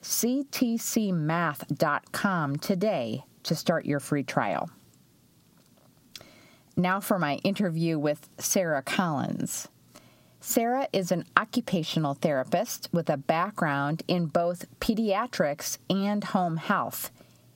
ctcmath.com today to start your free trial. Now, for my interview with Sarah Collins. Sarah is an occupational therapist with a background in both pediatrics and home health,